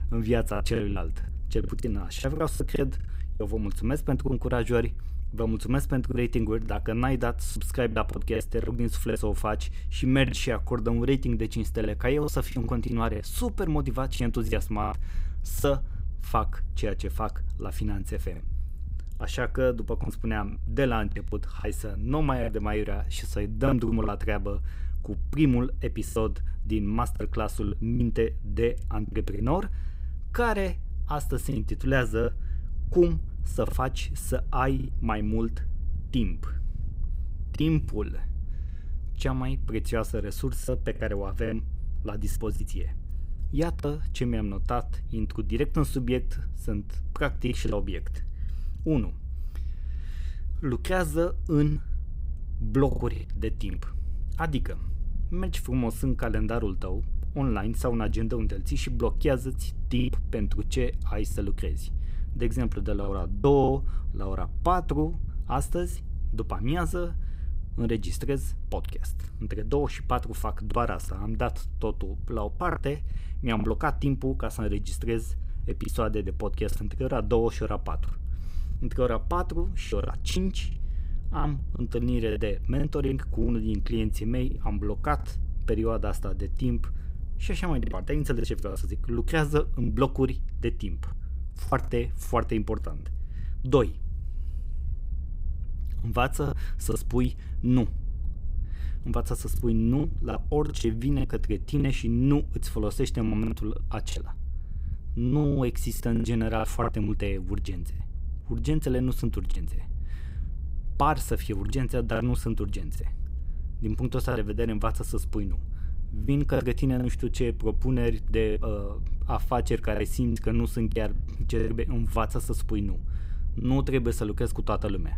în viața celuilalt cel puțin așa vreau să cred eu vă mulțumesc pentru încurajări Vă mulțumesc pentru ratinguri. dacă n-ai dat subscribe la podcast, te rog din suflet să o faci și mergi și acordă un rating de 5 stele ca eu să fiu în continuare super motivat și entuziasmat să fac ceea ce fac la Finanțe FM. Așa că, după cum spuneam de la început, hai să nu mai de mai urea și să-i dăm drumul la treabă cu primul episod din masterclassul Minte de Antreprenor, care astăzi se intitulează Cum să faci să ai mai mult timp. Timpul! Cea mai prețioasă resursă pe care o avem la dispoziție. Iată ce mi-am notat, intru direct în subiect, sunt practic și la obiect. 1. Lucrează în blocuri de timp. Adică, mergi frumos în calendarul tău, online sau în agenda unde ții și blochează-ți timp pentru ce ai să lucrezi de exemplu de la ora 2 la ora 4, astăzi, după amiază, înregistrez podcast. Între 2 și 4 fac doar asta, am dat totul la o parte, mi-am blocat timpul ca să înregistrez episoade de podcast între ora 2 și ora 4. Între ora 4 și ora 5 am întâlnire de mentoring cu unul din clienții mei, am blocat perioada asta de timp și așa mai departe. Ai înțeles ce vreau să zic? Lucrează în blocuri de timp. Foarte, foarte important. 2. Învață să spui nu. Învață să spui nu la orice vine către tine și nu îți folosește în momentul acela. Nu există în general foarte multe urgențe. Urgențele nu sunt urgențe. Par să fie urgențe, dar nu sunt urgențe. Din punctul ăsta de vedere, învață să spui nu. Vin către tine nu știu ce propuneri de uh, afaceri care simți că nu sunt chiar ce trebuie. Învață să spui nu. Nu trebuie să lucrezi cu toată lumea.